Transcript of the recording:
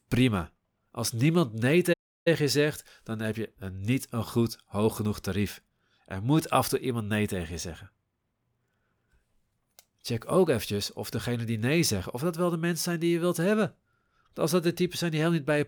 prima. Als niemand nee tegen je zegt, dan heb je een niet een goed, hoog genoeg tarief. Er moet af en toe iemand nee tegen je zeggen. Check ook eventjes of degene die nee zeggen, of dat wel de mensen zijn die je wilt hebben. Want als dat de types zijn die helemaal niet bij je